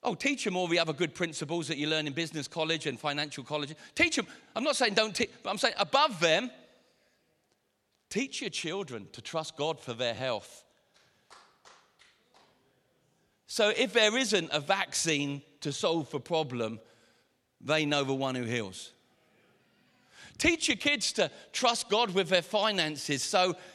Oh, teach them all the other good principles that you learn in business college and financial college. Teach them, I'm not saying don't teach, but I'm saying above them. Teach your children to trust God for their health. So if there isn't a vaccine to solve the problem, they know the one who heals. Teach your kids to trust God with their finances. So